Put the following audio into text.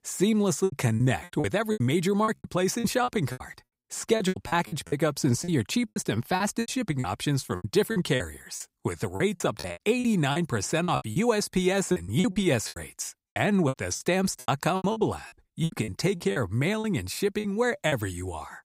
seamlessly connect with every major marketplace and shopping cart. Schedule package pickups and see your cheapest and fastest shipping options from different carriers, with rates up to 89% off USPS and UPS rates. And with the Stamps.com mobile app, you can take care of mailing and shipping wherever you are.